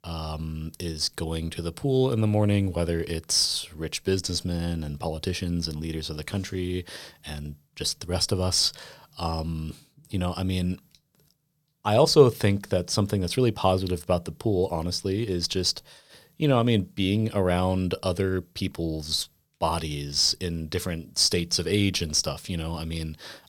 um, is going to the pool in the morning, whether it's rich businessmen and politicians and leaders of the country and just the rest of us. Um, you know, I mean, I also think that something that's really positive about the pool, honestly, is just, you know, I mean, being around other people's bodies in different states of age and stuff. You know, I mean,